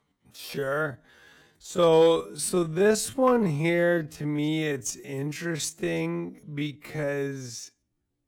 Sure. So, so this one here, to me, it's interesting because